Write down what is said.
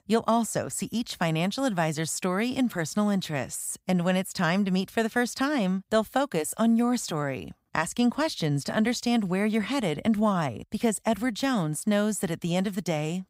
You'll also see each financial advisor's story and personal interests. And when it's time to meet for the first time, they'll focus on your story, asking questions to understand where you're headed and why. Because Edward Jones knows that at the end of the day,